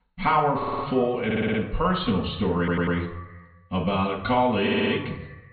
powerful and personal story about a colleague,